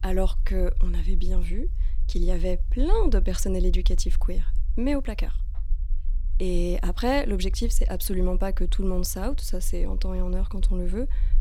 alors qu'on avait bien vu qu'il y avait plein de personnel éducatif queer mais au placard et après, l'objectif c'est absolument pas que tout le monde saute. Ça c'est en temps et en heure quand on le veut.